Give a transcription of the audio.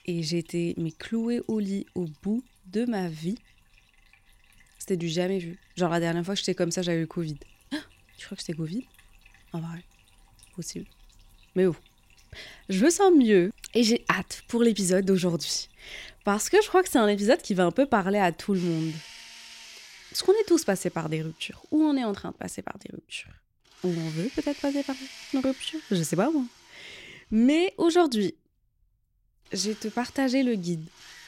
Et j'étais clouée au lit au bout de ma vie. C'était du jamais vu. Genre, la dernière fois que j'étais comme ça, j'avais eu le Covid. Ah, tu crois que j'étais Covid? En vrai. Possible. Mais oh, je me sens mieux et j'ai hâte pour l'épisode d'aujourd'hui. Parce que je crois que c'est un épisode qui va un peu parler à tout le monde. Parce qu'on est tous passés par des ruptures, ou on est en train de passer par des ruptures, ou on veut peut-être passer par une rupture, je sais pas moi. Mais aujourd'hui, j'ai te partagé le guide